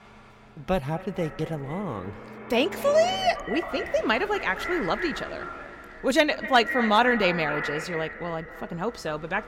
But how did they get along? Thankfully, we think they might have like actually loved each other. Which I know, like for modern day marriages, you're like, well, I fucking hope so. But back